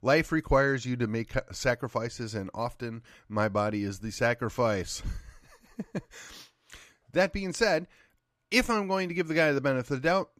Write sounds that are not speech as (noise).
Life requires you to make sacrifices, and often my body is the sacrifice. (laughs) that being said, if I'm going to give the guy the benefit of the doubt,